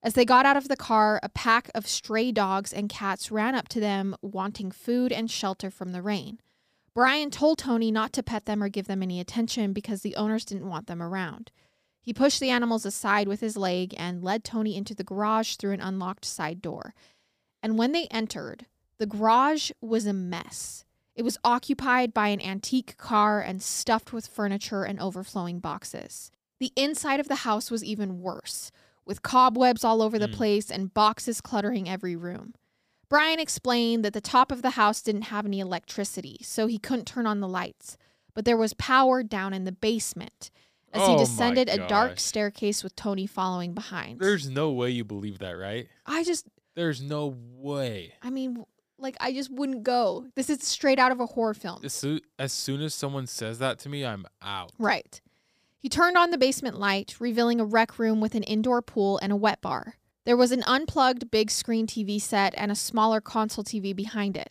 As they got out of the car, a pack of stray dogs and cats ran up to them, wanting food and shelter from the rain. Brian told Tony not to pet them or give them any attention because the owners didn't want them around. He pushed the animals aside with his leg and led Tony into the garage through an unlocked side door. And when they entered, the garage was a mess. It was occupied by an antique car and stuffed with furniture and overflowing boxes. The inside of the house was even worse. With cobwebs all over the place and boxes cluttering every room. Brian explained that the top of the house didn't have any electricity, so he couldn't turn on the lights. But there was power down in the basement as he descended oh a dark staircase with Tony following behind. There's no way you believe that, right? I just. There's no way. I mean, like, I just wouldn't go. This is straight out of a horror film. As soon as someone says that to me, I'm out. Right. He turned on the basement light, revealing a rec room with an indoor pool and a wet bar. There was an unplugged big screen TV set and a smaller console TV behind